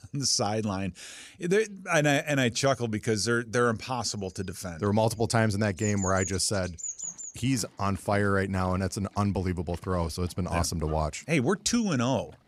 the sideline. And I, and I chuckle because they're, they're impossible to defend. There were multiple times in that game where I just said, He's on fire right now, and that's an unbelievable throw. So it's been yeah. awesome to watch. Hey, we're two and zero